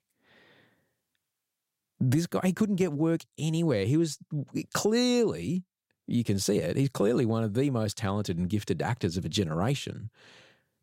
this guy, he couldn't get work anywhere. he was clearly, you can see it, he's clearly one of the most talented and gifted actors of a generation.